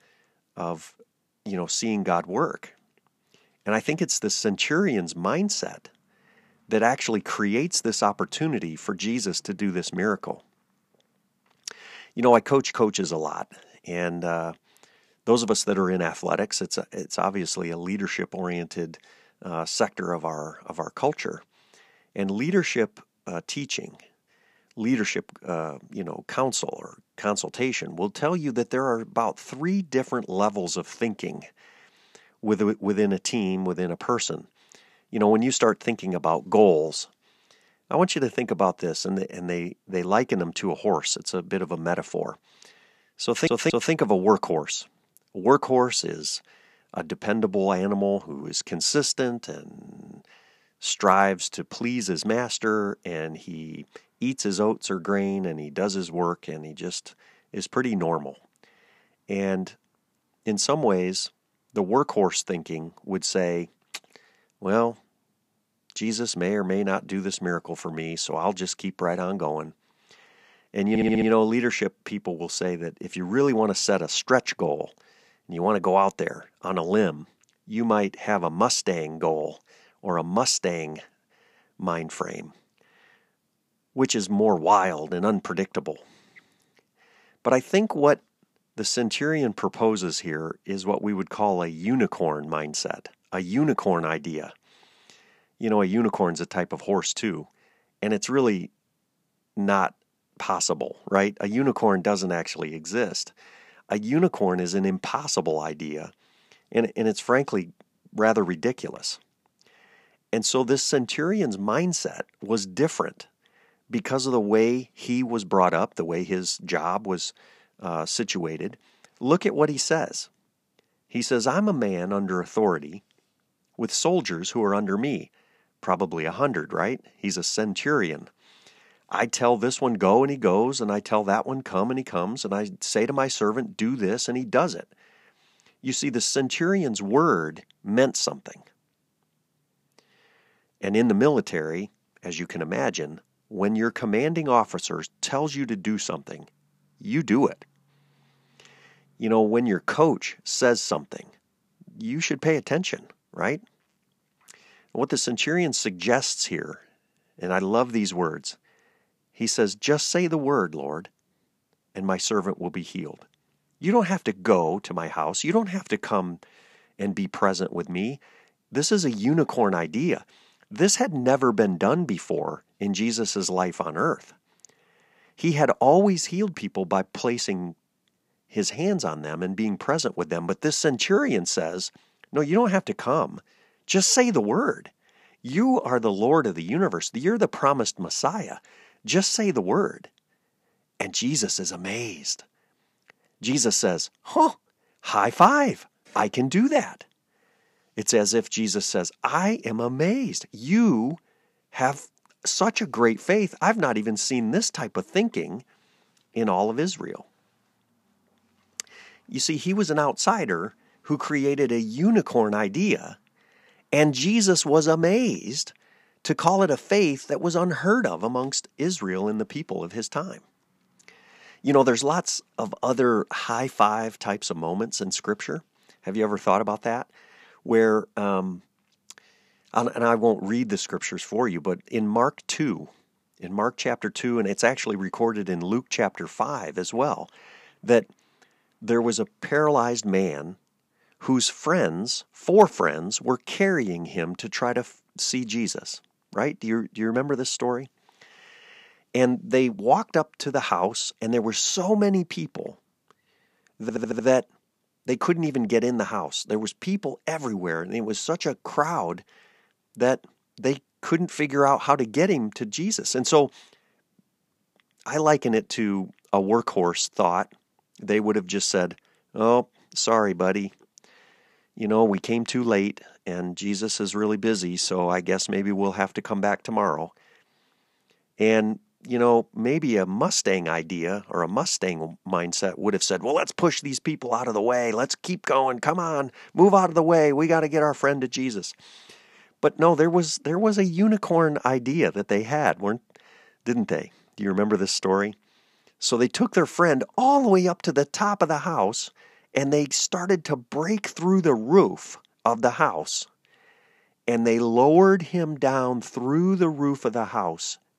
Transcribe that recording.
of, you know, seeing God work. And I think it's the centurion's mindset that actually creates this opportunity for Jesus to do this miracle. You know, I coach coaches a lot, and uh, those of us that are in athletics—it's—it's it's obviously a leadership-oriented uh, sector of our of our culture. And leadership uh, teaching, leadership—you uh, know—counsel or consultation will tell you that there are about three different levels of thinking within a team, within a person. You know, when you start thinking about goals. I want you to think about this and they, and they they liken them to a horse it's a bit of a metaphor. So think of a workhorse. A workhorse is a dependable animal who is consistent and strives to please his master and he eats his oats or grain and he does his work and he just is pretty normal. And in some ways the workhorse thinking would say well Jesus may or may not do this miracle for me, so I'll just keep right on going. And you know, leadership people will say that if you really want to set a stretch goal and you want to go out there on a limb, you might have a Mustang goal or a Mustang mind frame, which is more wild and unpredictable. But I think what the centurion proposes here is what we would call a unicorn mindset, a unicorn idea. You know, a unicorn's a type of horse, too. And it's really not possible, right? A unicorn doesn't actually exist. A unicorn is an impossible idea. And, and it's frankly rather ridiculous. And so this centurion's mindset was different because of the way he was brought up, the way his job was uh, situated. Look at what he says he says, I'm a man under authority with soldiers who are under me. Probably a hundred, right? He's a centurion. I tell this one, go, and he goes, and I tell that one, come, and he comes, and I say to my servant, do this, and he does it. You see, the centurion's word meant something. And in the military, as you can imagine, when your commanding officer tells you to do something, you do it. You know, when your coach says something, you should pay attention, right? What the centurion suggests here, and I love these words, he says, Just say the word, Lord, and my servant will be healed. You don't have to go to my house. You don't have to come and be present with me. This is a unicorn idea. This had never been done before in Jesus' life on earth. He had always healed people by placing his hands on them and being present with them. But this centurion says, No, you don't have to come. Just say the word. You are the Lord of the universe. You're the promised Messiah. Just say the word. And Jesus is amazed. Jesus says, Huh, high five. I can do that. It's as if Jesus says, I am amazed. You have such a great faith. I've not even seen this type of thinking in all of Israel. You see, he was an outsider who created a unicorn idea. And Jesus was amazed to call it a faith that was unheard of amongst Israel and the people of his time. You know, there's lots of other high five types of moments in scripture. Have you ever thought about that? Where, um, and I won't read the scriptures for you, but in Mark 2, in Mark chapter 2, and it's actually recorded in Luke chapter 5 as well, that there was a paralyzed man whose friends, four friends, were carrying him to try to f- see jesus. right? Do you, do you remember this story? and they walked up to the house and there were so many people that they couldn't even get in the house. there was people everywhere. and it was such a crowd that they couldn't figure out how to get him to jesus. and so i liken it to a workhorse thought. they would have just said, oh, sorry, buddy you know we came too late and Jesus is really busy so i guess maybe we'll have to come back tomorrow and you know maybe a mustang idea or a mustang mindset would have said well let's push these people out of the way let's keep going come on move out of the way we got to get our friend to jesus but no there was there was a unicorn idea that they had weren't didn't they do you remember this story so they took their friend all the way up to the top of the house and they started to break through the roof of the house. And they lowered him down through the roof of the house,